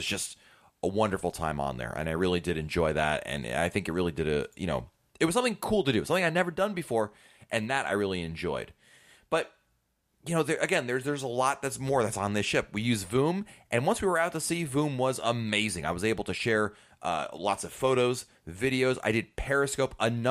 just a wonderful time on there, and I really did enjoy that. And I think it really did a you know, it was something cool to do, something I'd never done before. And that I really enjoyed, but you know, there, again, there's there's a lot that's more that's on this ship. We use Voom, and once we were out to sea, Voom was amazing. I was able to share uh, lots of photos, videos. I did Periscope a